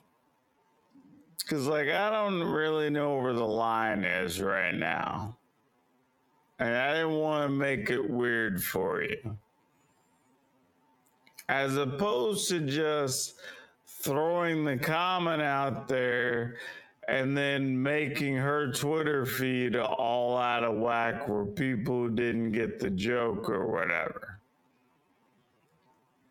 like I don't really know where the line is right now. And I didn't want to make it weird for you as opposed to just throwing the comment out there and then making her Twitter feed all out of whack where people didn't get the joke or whatever.